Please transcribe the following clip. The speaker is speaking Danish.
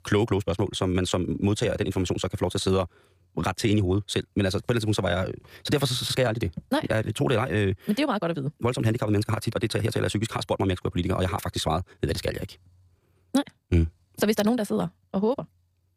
kloge, kloge spørgsmål, som man som modtager af den information så kan få lov til at sidde og ret til ind i hovedet selv. Men altså, på et eller andet tidspunkt, så var jeg... Så derfor, så, så, skal jeg aldrig det. Nej. Jeg tror det eller ej. Øh, Men det er jo meget godt at vide. Voldsomt handicappede mennesker har tit, og det her taler jeg psykisk, har spurgt mig, om jeg ikke skulle være politiker, og jeg har faktisk svaret, ved hvad det skal jeg ikke. Nej. Mm. Så hvis der er nogen, der sidder og håber